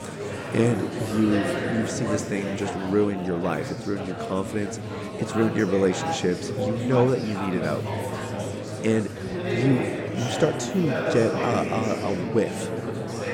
and you've you've seen this thing just ruin your life it's ruined your confidence it's ruined your relationships. you know that you need it out and you you start to get a, a, a whiff.